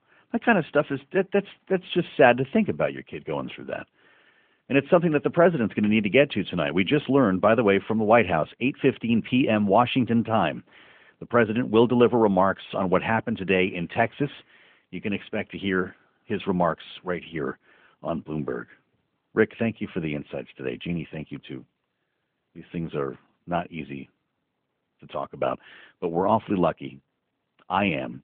That kind of stuff is that, that's that's just sad to think about your kid going through that. And it's something that the President's going to need to get to tonight. We just learned, by the way, from the White House, 8:15 p.m. Washington time. The President will deliver remarks on what happened today in Texas. You can expect to hear his remarks right here on Bloomberg. Rick, thank you for the insights today. Jeannie, thank you too. These things are not easy to talk about, but we're awfully lucky. I am,